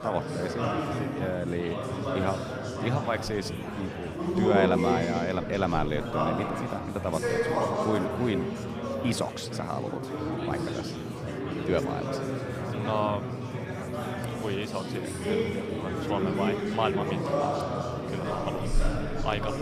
tavoitteisiin. Eli ihan ihan vaikka siis niin kuin työelämään ja elämään liittyen, niin mitä, mitä, mitä tavoitteet sulla on? Kuin, kuin isoksi sä haluat vaikka tässä työmaailmassa? No, kuin isoksi, en mä tiedä puhutaan niin Suomeen Suomen vai maailman mittakaavasta, mutta kyllä mä haluan aika